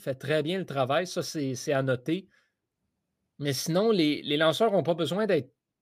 très bien le travail, ça c'est, c'est à noter. Mais sinon, les, les lanceurs n'ont pas besoin d'être